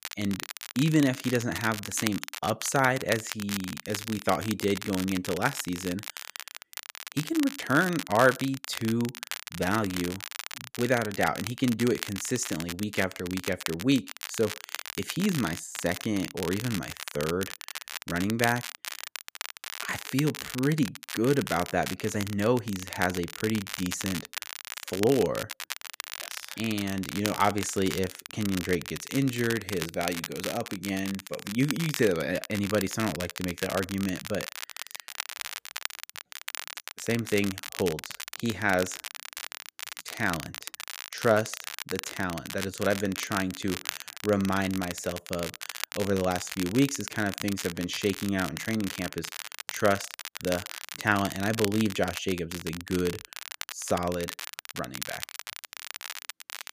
And even if he doesn't have the same upside as he as we thought he did going into last season, he can return RB2 value without a doubt and he can do it consistently week after week after week. So if he's my second or even my third running back, I feel pretty good about that because I know he has a pretty decent floor. Yes. And, you know, obviously if Kenyon Drake gets injured, his value goes up again, but you, you can say that anybody, so I don't like to make that argument, but same thing holds. He has talent. Trust the talent. That is what I've been trying to remind myself of over the last few weeks is kind of things have been shaking out in training camp is, Trust the talent, and I believe Josh Jacobs is a good, solid running back.